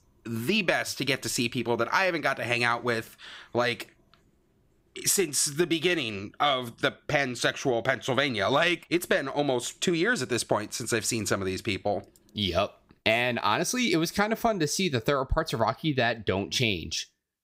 the best to get to see people that i haven't got to hang out with like since the beginning of the pansexual pennsylvania like it's been almost two years at this point since i've seen some of these people yep and honestly it was kind of fun to see that there are parts of rocky that don't change